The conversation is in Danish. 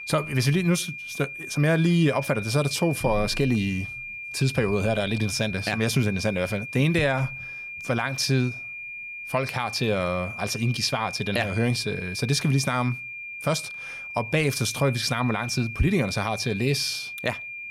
Så hvis vi lige nu, så, som jeg lige opfatter det, så er der to forskellige tidsperioder her, der er lidt interessant, ja. som jeg synes er interessant i hvert fald. Det ene, det er, for lang tid folk har til at altså indgive svar til den ja. her høring, Så det skal vi lige snakke om først. Og bagefter, så tror jeg, vi skal snakke om, hvor lang tid politikerne så har til at læse ja.